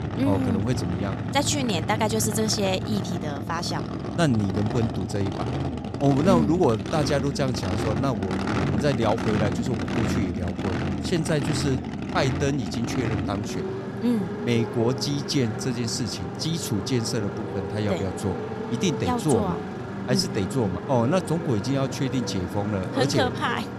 ，哦，可能会怎么样？在去年大概就是这些议题的发酵。那你能不能赌这一把？哦，那如果大家都这样讲说、嗯，那我我们再聊回来，就是我们过去也聊过的，现在就是。拜登已经确认当选，美国基建这件事情，基础建设的部分，他要不要做？一定得做嘛？还是得做嘛？哦，那中国已经要确定解封了，而且